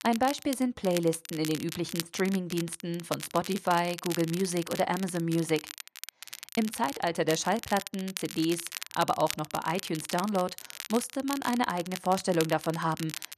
Ein Beispiel sind Playlisten in den üblichen Streaming-Diensten von Spotify, Google Music oder Amazon Music. Im Zeitalter der Schallplatten, CDs, aber auch noch bei iTunes-Download, musste man eine eigene Vorstellung davon haben,